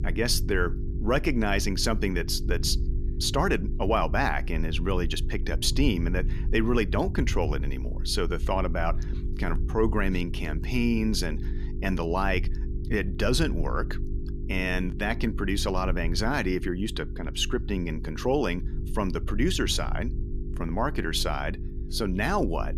I guess they're recognizing something that's, that's, started a while back and has really just picked up steam and that they really don't control it anymore. So the thought about kind of programming campaigns and and the like it doesn't work and that can produce a lot of anxiety if you're used to kind of scripting and controlling from the producer side, from the marketer side. So now what